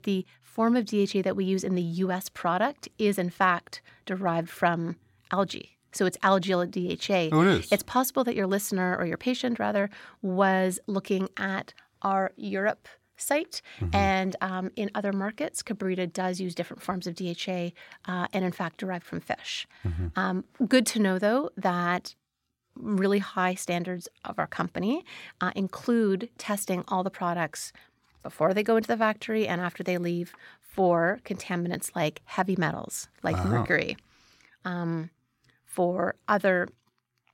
the form of dha that we use in the us product is in fact derived from Algae. So, it's algae DHA. Oh, it is. It's possible that your listener or your patient, rather, was looking at our Europe site. Mm-hmm. And um, in other markets, Cabrita does use different forms of DHA uh, and, in fact, derived from fish. Mm-hmm. Um, good to know, though, that really high standards of our company uh, include testing all the products before they go into the factory and after they leave for contaminants like heavy metals, like uh-huh. mercury. Um, for other